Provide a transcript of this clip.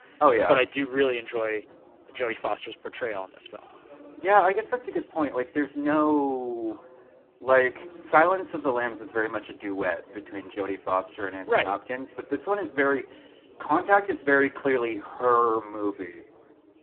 Oh, yeah. But I do really enjoy Jodie Foster's portrayal in this film. Yeah, I guess that's a good point. Like, there's no. Like, Silence of the Lambs is very much a duet between Jodie Foster and Anthony right. Hopkins, but this one is very. Contact is very clearly her movie.